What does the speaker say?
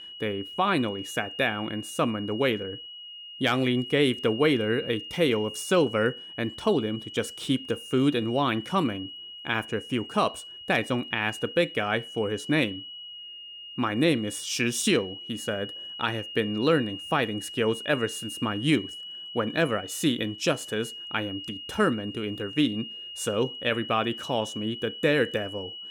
they finally sat down and summoned the waiter. Yang Lin gave the waiter a tail of silver and told him to just keep the food and wine coming. After a few cups, Dai Zong asked the big guy for his name. My name is Shi Xiu, he said. I have been learning fighting skills ever since my youth. Whenever I see injustice, I am determined to intervene, so everybody calls me the daredevil.